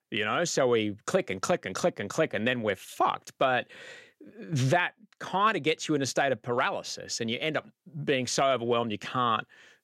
you know, so we click and click and click and click and then we're fucked. But that kind of gets you in a state of paralysis, and you end up being so overwhelmed you can't.